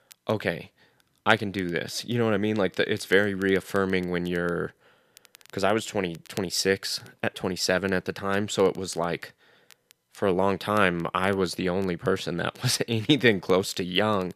okay i can do this you know what i mean like the, it's very reaffirming when you're cuz i was 20 26 at 27 at the time so it was like for a long time i was the only person that was anything close to young